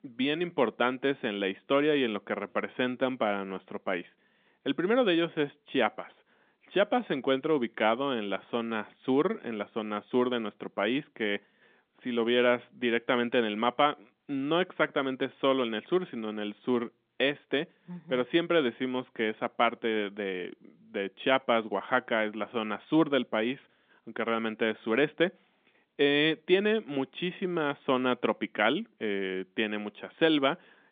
bien importantes en la historia y en lo que representan para nuestro país. El primero de ellos es Chiapas. Chiapas se encuentra ubicado en la zona sur, en la zona sur de nuestro país, que si lo vieras directamente en el mapa, no exactamente solo en el sur, sino en el sureste, uh-huh. pero siempre decimos que esa parte de, de Chiapas, Oaxaca, es la zona sur del país, aunque realmente es sureste. Eh, tiene muchísima zona tropical, eh, tiene mucha selva,